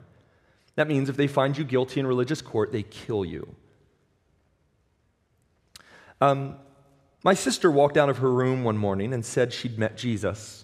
That means if they find you guilty in religious court, they kill you. Um, my sister walked out of her room one morning and said she'd met Jesus.